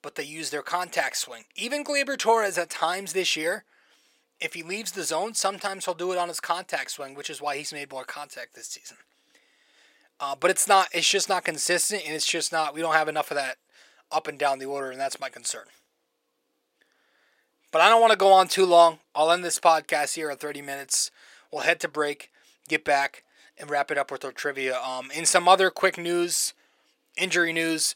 But they use their contact swing. Even Gleyber Torres at times this year, if he leaves the zone, sometimes he'll do it on his contact swing, which is why he's made more contact this season. Uh, but it's not; it's just not consistent, and it's just not. We don't have enough of that up and down the order, and that's my concern. But I don't want to go on too long. I'll end this podcast here at 30 minutes. We'll head to break, get back, and wrap it up with our trivia. Um, in some other quick news. Injury news,